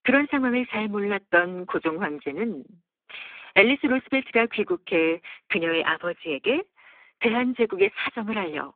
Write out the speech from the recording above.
그런 상황을 잘 몰랐던 고종 황제는 앨리스 로스벨트가 귀국해 그녀의 아버지에게 대한제국의 사정을 알려